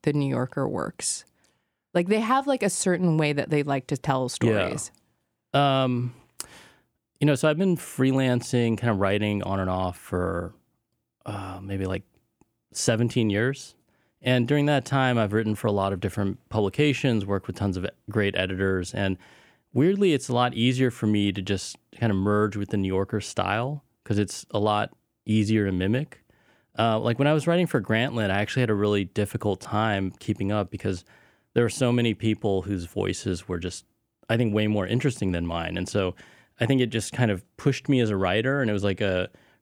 the New Yorker works? Like, they have like a certain way that they like to tell stories. Yeah. Um, you know, so I've been freelancing, kind of writing on and off for uh maybe like 17 years. And during that time, I've written for a lot of different publications, worked with tons of great editors. And weirdly, it's a lot easier for me to just kind of merge with the New Yorker style because it's a lot easier to mimic. Uh, Like when I was writing for Grantland, I actually had a really difficult time keeping up because there were so many people whose voices were just, I think, way more interesting than mine. And so I think it just kind of pushed me as a writer and it was like a